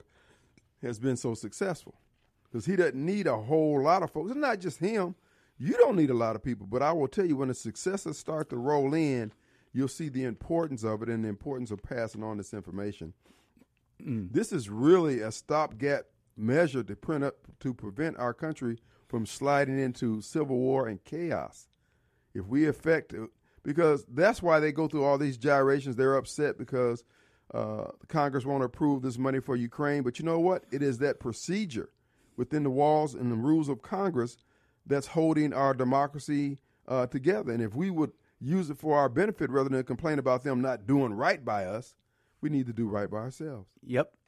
has been so successful, because he doesn't need a whole lot of folks. It's not just him. You don't need a lot of people. But I will tell you, when the successes start to roll in, you'll see the importance of it and the importance of passing on this information. Mm. This is really a stopgap measure to, print up to prevent our country from sliding into civil war and chaos. If we affect – because that's why they go through all these gyrations. They're upset because uh, Congress won't approve this money for Ukraine. But you know what? It is that procedure within the walls and the rules of Congress that's holding our democracy uh, together. And if we would use it for our benefit rather than complain about them not doing right by us, we need to do right by ourselves. Yep.